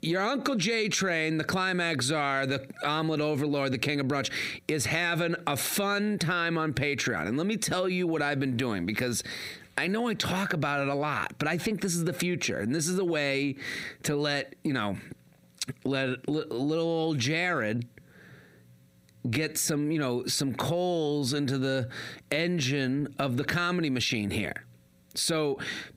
your Uncle J Train, the Climax Czar, the Omelette Overlord, the King of Brunch, is having a fun time on Patreon. And let me tell you what I've been doing because I know I talk about it a lot, but I think this is the future. And this is a way to let, you know. Let little old Jared get some, you know, some coals into the engine of the comedy machine here. So